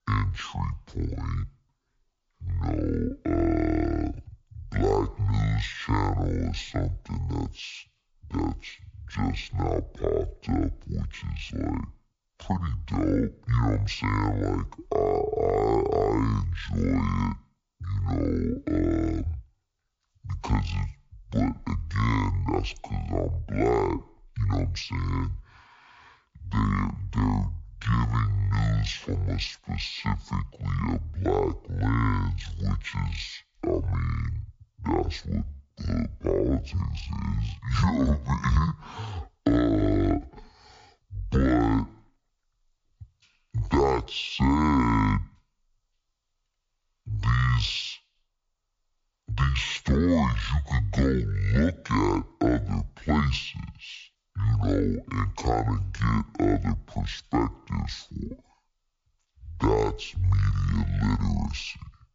Entry point, you know, uh black news channel is something that's that's just now popped up, which is like pretty dope. You know what I'm saying? Like I I, I enjoy it, you know, um, uh, because it but again, that's because I'm black, you know what I'm saying? They they're giving news from a specifically a black lens, which is, I mean, that's what hood politics is, you know what I mean? uh, but that said, these these stories, you could go look at other places, you know, and kind of get other perspectives for that's media literacy.